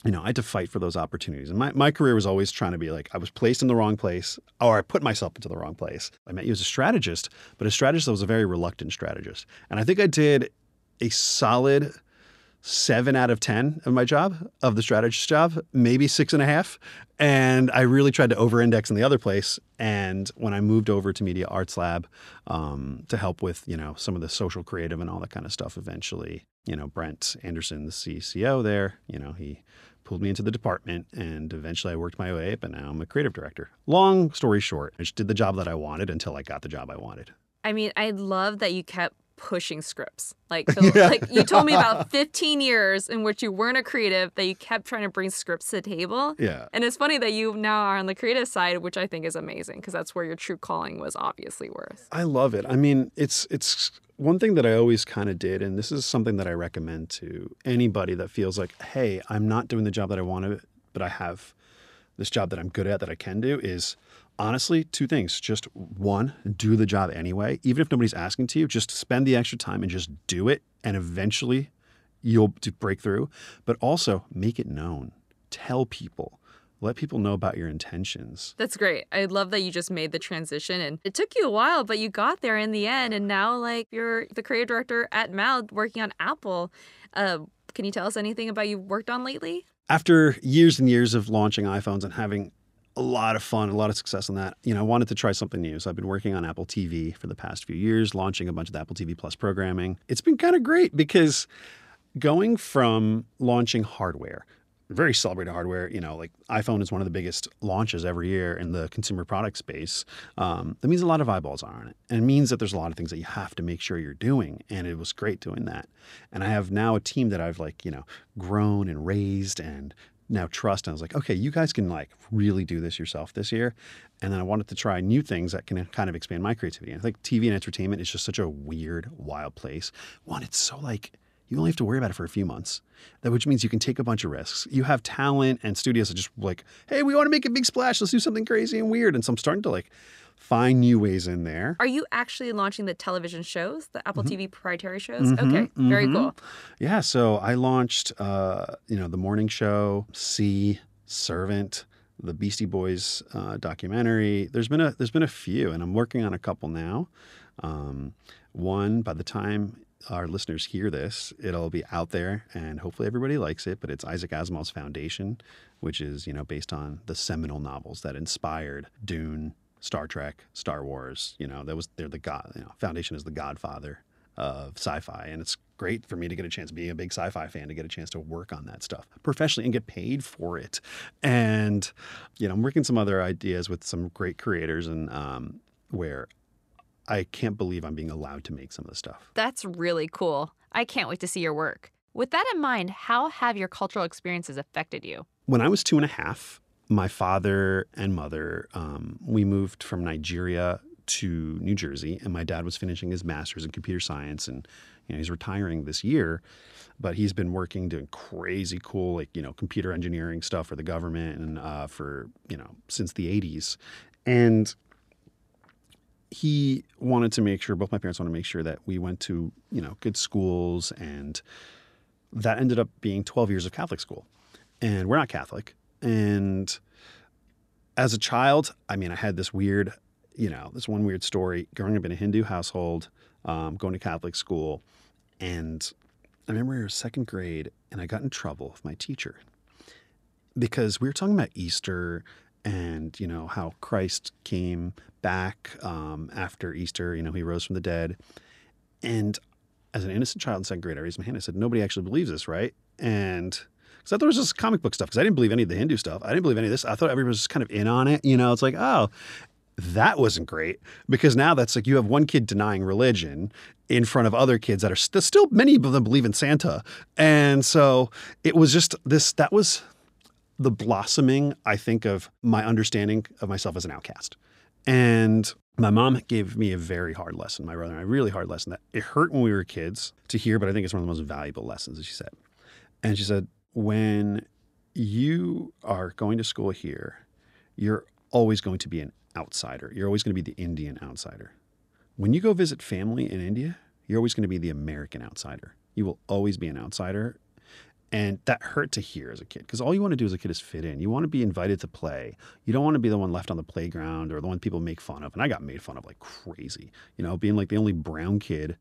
you know, I had to fight for those opportunities. And my, my career was always trying to be like, I was placed in the wrong place or I put myself into the wrong place. I met you as a strategist, but a strategist that was a very reluctant strategist. And I think I did a solid. Seven out of ten of my job, of the strategist job, maybe six and a half, and I really tried to over-index in the other place. And when I moved over to Media Arts Lab um, to help with, you know, some of the social creative and all that kind of stuff, eventually, you know, Brent Anderson, the CCO there, you know, he pulled me into the department, and eventually I worked my way up, and now I'm a creative director. Long story short, I just did the job that I wanted until I got the job I wanted. I mean, I love that you kept. Pushing scripts like, the, yeah. like you told me about fifteen years in which you weren't a creative that you kept trying to bring scripts to the table. Yeah, and it's funny that you now are on the creative side, which I think is amazing because that's where your true calling was obviously worth. I love it. I mean, it's it's one thing that I always kind of did, and this is something that I recommend to anybody that feels like, hey, I'm not doing the job that I to, but I have this job that I'm good at that I can do is. Honestly, two things. Just one, do the job anyway. Even if nobody's asking to you, just spend the extra time and just do it and eventually you'll break through. But also make it known. Tell people. Let people know about your intentions. That's great. I love that you just made the transition and it took you a while, but you got there in the end. And now like you're the creative director at Mald working on Apple. Uh, can you tell us anything about you have worked on lately? After years and years of launching iPhones and having... A lot of fun, a lot of success on that. You know, I wanted to try something new. So I've been working on Apple TV for the past few years, launching a bunch of the Apple TV Plus programming. It's been kind of great because going from launching hardware, very celebrated hardware, you know, like iPhone is one of the biggest launches every year in the consumer product space. Um, that means a lot of eyeballs are on it. And it means that there's a lot of things that you have to make sure you're doing. And it was great doing that. And I have now a team that I've like, you know, grown and raised and now trust, and I was like, okay, you guys can like really do this yourself this year, and then I wanted to try new things that can kind of expand my creativity. And I think TV and entertainment is just such a weird, wild place. One, it's so like you only have to worry about it for a few months, that which means you can take a bunch of risks. You have talent, and studios are just like, hey, we want to make a big splash. Let's do something crazy and weird. And so I'm starting to like find new ways in there are you actually launching the television shows the apple mm-hmm. tv proprietary shows mm-hmm. okay very mm-hmm. cool yeah so i launched uh, you know the morning show see servant the beastie boys uh, documentary there's been a there's been a few and i'm working on a couple now um, one by the time our listeners hear this it'll be out there and hopefully everybody likes it but it's isaac asimov's foundation which is you know based on the seminal novels that inspired dune Star Trek, Star Wars, you know, that was, they're the God, you know, Foundation is the godfather of sci fi. And it's great for me to get a chance, being a big sci fi fan, to get a chance to work on that stuff professionally and get paid for it. And, you know, I'm working some other ideas with some great creators and um, where I can't believe I'm being allowed to make some of the stuff. That's really cool. I can't wait to see your work. With that in mind, how have your cultural experiences affected you? When I was two and a half, my father and mother, um, we moved from Nigeria to New Jersey, and my dad was finishing his master's in computer science. And you know, he's retiring this year, but he's been working doing crazy cool, like you know, computer engineering stuff for the government and uh, for you know since the '80s. And he wanted to make sure both my parents wanted to make sure that we went to you know good schools, and that ended up being twelve years of Catholic school, and we're not Catholic and as a child i mean i had this weird you know this one weird story growing up in a hindu household um, going to catholic school and i remember we second grade and i got in trouble with my teacher because we were talking about easter and you know how christ came back um, after easter you know he rose from the dead and as an innocent child in second grade i raised my hand and said nobody actually believes this right and so, I thought it was just comic book stuff because I didn't believe any of the Hindu stuff. I didn't believe any of this. I thought everyone was just kind of in on it. You know, it's like, oh, that wasn't great because now that's like you have one kid denying religion in front of other kids that are st- still, many of them believe in Santa. And so it was just this, that was the blossoming, I think, of my understanding of myself as an outcast. And my mom gave me a very hard lesson, my brother and I, a really hard lesson that it hurt when we were kids to hear, but I think it's one of the most valuable lessons as she said. And she said, when you are going to school here, you're always going to be an outsider. You're always going to be the Indian outsider. When you go visit family in India, you're always going to be the American outsider. You will always be an outsider. And that hurt to hear as a kid because all you want to do as a kid is fit in. You want to be invited to play. You don't want to be the one left on the playground or the one people make fun of. And I got made fun of like crazy, you know, being like the only brown kid